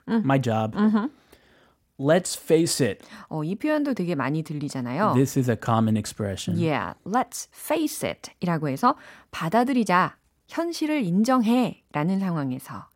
Mm -hmm. My job. Mm -hmm. Let's face it 어, 이 표현도 되게 많이 들리잖아요 This is a common expression yeah, Let's face it 이라고 해서 받아들이자, 현실을 인정해 라는 상황에서